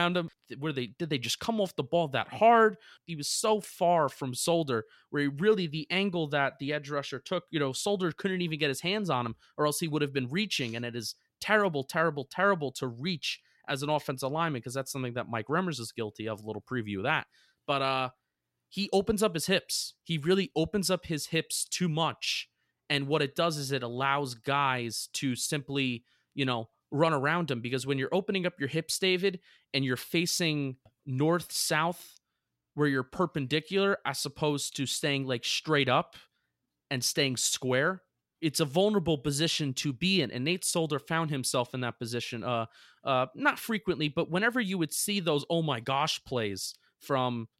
him where they, did they just come off the ball that hard? He was so far from soldier where he really, the angle that the edge rusher took, you know, soldier couldn't even get his hands on him or else he would have been reaching. And it is terrible, terrible, terrible to reach as an offense alignment. Cause that's something that Mike Remmers is guilty of a little preview of that. But uh he opens up his hips. He really opens up his hips too much. And what it does is it allows guys to simply, you know, run around them because when you're opening up your hips david and you're facing north south where you're perpendicular as opposed to staying like straight up and staying square it's a vulnerable position to be in and nate solder found himself in that position uh uh not frequently but whenever you would see those oh my gosh plays from